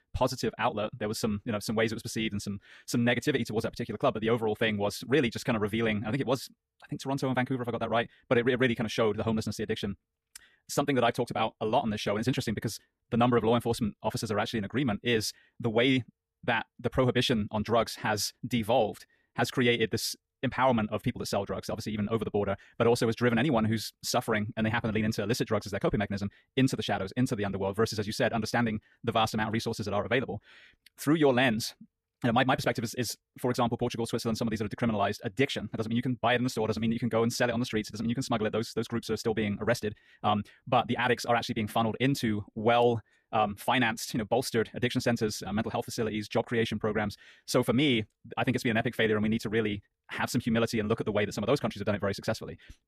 positive outlet there was some you know some ways it was perceived and some some negativity towards that particular club but the overall thing was really just kind of revealing and i think it was i think toronto and vancouver if i got that right but it, re- it really kind of showed the homelessness the addiction something that i've talked about a lot on this show and it's interesting because the number of law enforcement officers that are actually in agreement is the way that the prohibition on drugs has devolved, has created this empowerment of people that sell drugs, obviously even over the border, but also has driven anyone who's suffering and they happen to lean into illicit drugs as their coping mechanism into the shadows, into the underworld, versus, as you said, understanding the vast amount of resources that are available. Through your lens, you know, my my perspective is is for example, Portugal, Switzerland, some of these that are decriminalized addiction. That doesn't mean you can buy it in a store, it doesn't mean that you can go and sell it on the streets, it doesn't mean you can smuggle it. Those those groups are still being arrested. Um, but the addicts are actually being funneled into well um, financed, you know, bolstered addiction centers, uh, mental health facilities, job creation programs. So for me, I think it's been an epic failure and we need to really have some humility and look at the way that some of those countries have done it very successfully